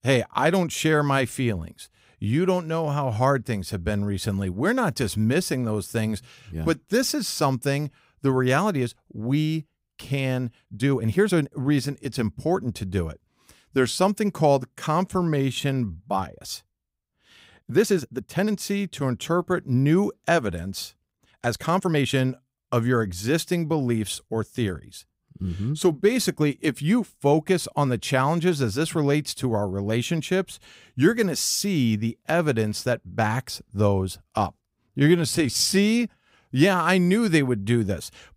Hey, I don't share my feelings. You don't know how hard things have been recently. We're not dismissing those things, yeah. but this is something the reality is we can do. And here's a reason it's important to do it there's something called confirmation bias. This is the tendency to interpret new evidence as confirmation of your existing beliefs or theories. Mm-hmm. So basically, if you focus on the challenges as this relates to our relationships, you're going to see the evidence that backs those up. You're going to say, see, yeah, I knew they would do this.